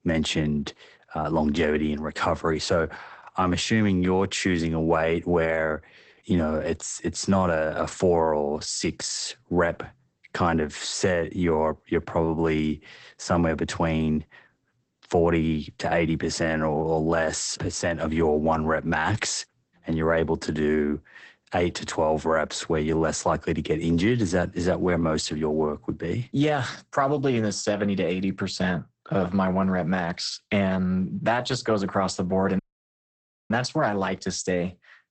mentioned uh, longevity and recovery. So I'm assuming you're choosing a weight where you know, it's it's not a, a four or six rep kind of set. You're, you're probably somewhere between forty to eighty percent or, or less percent of your one rep max, and you're able to do eight to twelve reps where you're less likely to get injured. Is that is that where most of your work would be? Yeah, probably in the seventy to eighty percent of my one rep max. And that just goes across the board and that's where I like to stay